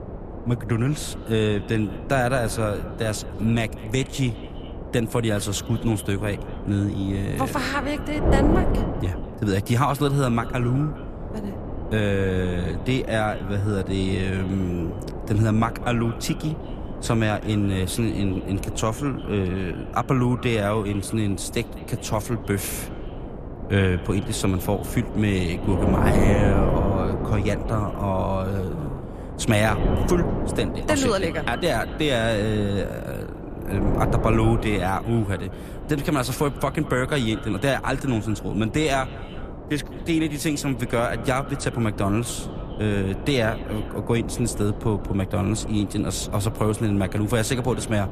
McDonalds øh, den der er der altså deres McVeggie den får de altså skudt nogle stykker af ned i øh, hvorfor har vi ikke det i Danmark ja det ved jeg de har også noget der hedder McAloo hvad er det Øh, det er, hvad hedder det, øh, den hedder Mac som er en, øh, en, en kartoffel. Øh, Apaloo, det er jo en, sådan en stegt kartoffelbøf øh, på indisk, som man får fyldt med gurkemeje og koriander og øh, oh. smager fuldstændig. Det lyder også, det. Ja, det er, det er, øh, øh, adabalu, det er, uha det. Den kan man altså få i fucking burger i Indien, og det er jeg aldrig nogensinde troet, men det er, det, skulle, det er en af de ting, som vil gøre, at jeg vil tage på McDonald's. Øh, det er at, at gå ind sådan et sted på, på McDonald's i Indien, og, og så prøve sådan en McAloo, for jeg er sikker på, at det smager